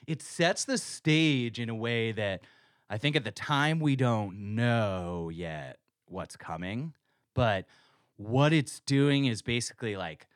it sets the stage in a way that I think at the time we don't know yet what's coming. But what it's doing is basically like